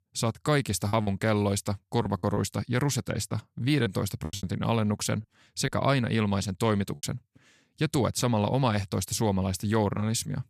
saat kaikista havun kelloista, korvakoruista ja ruseteista 15 prosentin alennuksen sekä aina ilmaisen toimituksen – ja tuet samalla omaehtoista suomalaista journalismia.